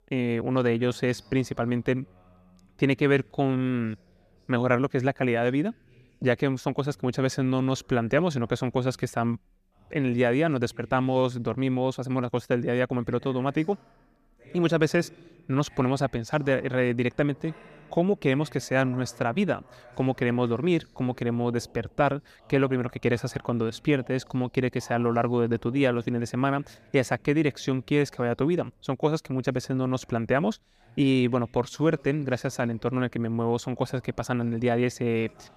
Eh, uno de ellos es principalmente, tiene que ver con mejorar lo que es la calidad de vida, ya que son cosas que muchas veces no nos planteamos, sino que son cosas que están en el día a día, nos despertamos, dormimos, hacemos las cosas del día a día como en piloto automático. Y muchas veces nos ponemos a pensar directamente cómo queremos que sea nuestra vida, cómo queremos dormir, cómo queremos despertar, qué es lo primero que quieres hacer cuando despiertes, cómo quiere que sea a lo largo de tu día, los fines de semana, y hasta qué dirección quieres que vaya tu vida. Son cosas que muchas veces no nos planteamos y bueno, por suerte, gracias al entorno en el que me muevo, son cosas que pasan en el día a día eh,